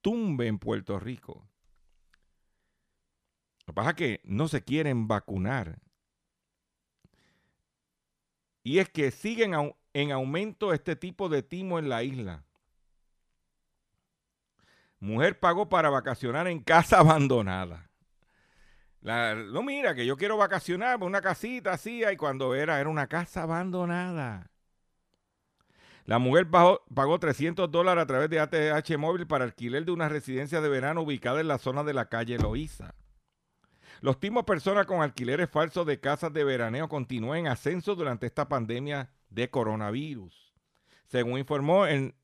tumbe en Puerto Rico. Lo que pasa es que no se quieren vacunar. Y es que siguen en aumento este tipo de timo en la isla. Mujer pagó para vacacionar en casa abandonada. La, no mira que yo quiero vacacionar una casita así y cuando era era una casa abandonada la mujer pagó, pagó 300 dólares a través de ATH móvil para alquiler de una residencia de verano ubicada en la zona de la calle Eloísa. los mismos personas con alquileres falsos de casas de veraneo continúan en ascenso durante esta pandemia de coronavirus según informó el